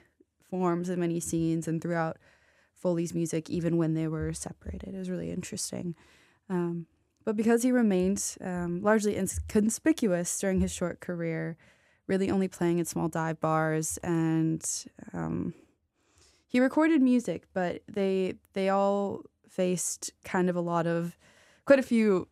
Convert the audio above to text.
forms and many scenes and throughout... Foley's music, even when they were separated. It was really interesting. Um, but because he remained um, largely ins- conspicuous during his short career, really only playing in small dive bars, and um, he recorded music, but they, they all faced kind of a lot of quite a few